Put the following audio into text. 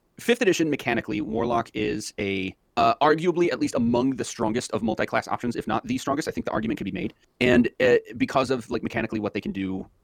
fifth edition mechanically warlock is a uh arguably at least among the strongest of multi-class options if not the strongest i think the argument could be made and it, because of like mechanically what they can do